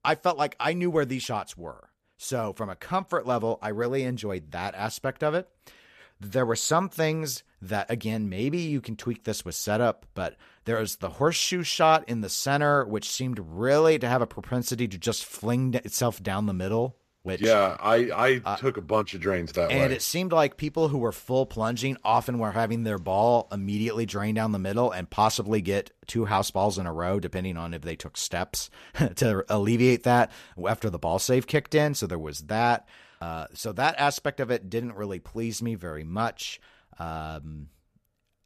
felt like I knew where these shots were. So, from a comfort level, I really enjoyed that aspect of it. There were some things that, again, maybe you can tweak this with setup, but there was the horseshoe shot in the center, which seemed really to have a propensity to just fling itself down the middle. Which, yeah, I, I uh, took a bunch of drains that and way. And it seemed like people who were full plunging often were having their ball immediately drain down the middle and possibly get two house balls in a row, depending on if they took steps to alleviate that after the ball save kicked in. So there was that. Uh, so that aspect of it didn't really please me very much. Um,